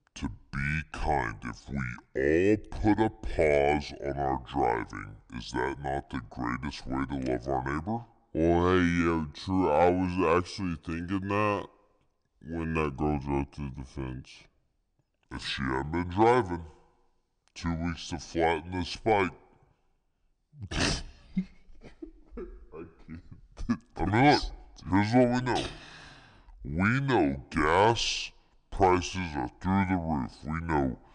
to be kind, if we all put a pause on our driving, is that not the greatest way to love our neighbor? Well, hey, yeah, true. I was actually thinking that when that girl drove through the fence. If she hadn't been driving, two weeks to flatten the spike. I can't I mean, look, stupid. here's what we know. we know gas prices are through the roof. We know